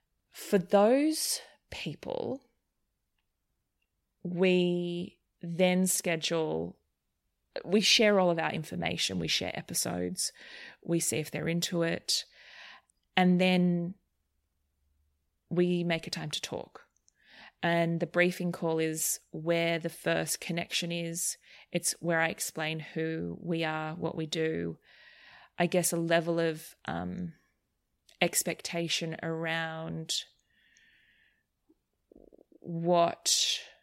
for those people. We then schedule. We share all of our information. We share episodes. We see if they're into it. And then we make a time to talk. And the briefing call is where the first connection is. It's where I explain who we are, what we do. I guess a level of um, expectation around what.